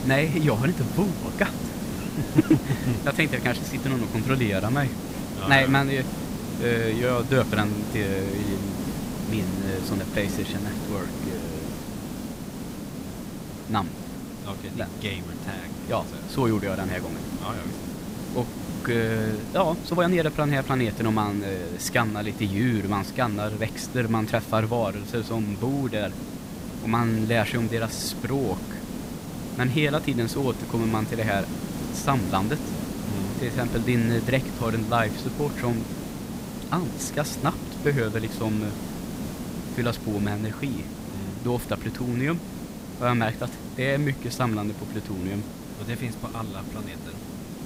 Nej, jag har inte vågat. jag tänkte att kanske sitter någon och kontrollerar mig. Ja, Nej, men äh, jag döper den till äh, min äh, sådana Playstation Network äh, namn. Okej, okay, din gamer tag. Ja, så gjorde jag den här gången. Ja, ja, visst. Ja, så var jag nere på den här planeten och man skannar lite djur, man skannar växter, man träffar varelser som bor där. Och man lär sig om deras språk. Men hela tiden så återkommer man till det här samlandet. Mm. Till exempel din direkt har en life support som ganska snabbt behöver liksom fyllas på med energi. Mm. Då ofta plutonium. Jag har jag märkt att det är mycket samlande på plutonium. Och det finns på alla planeter?